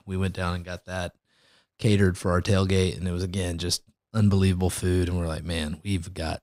we went down and got that catered for our tailgate and it was again just unbelievable food and we we're like man we've got